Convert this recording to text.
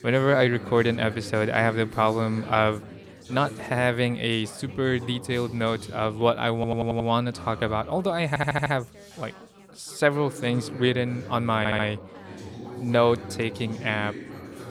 Whenever I record an episode, I have the problem of not having a super detailed note of what I want to talk about. Although I have like several things written on my note taking app,